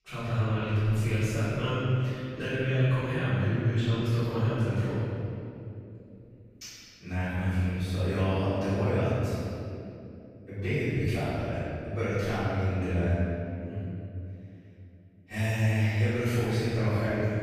jag tror att det hamnar lite på fel sätt. Men när du väl kom hem, hur, hur kändes det att komma hem därifrån? När jag kom hem från USA? Ja, det var ju att jag blev ju bekvämare. Jag började träna mindre. Mm. Eh, jag började ifrågasätta mig själv.